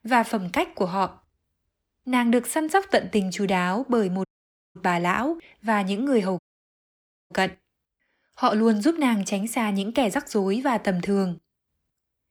và phẩm cách của họ nàng được săn sóc tận tình chú đáo bởi một bà lão và những người hầu cận họ luôn giúp nàng tránh xa những kẻ rắc rối và tầm thường